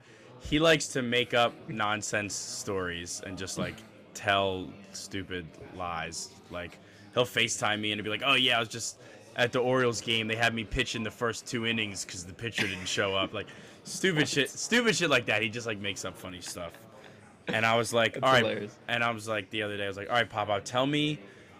He likes to make up nonsense stories and just like tell stupid lies. Like he'll FaceTime me and be like, "Oh yeah, I was just at the Orioles game. They had me pitching the first two innings cuz the pitcher didn't show up." like stupid what? shit. Stupid shit like that. He just like makes up funny stuff. And I was like, it's "All hilarious. right." And I was like the other day I was like, "All right, pop, tell me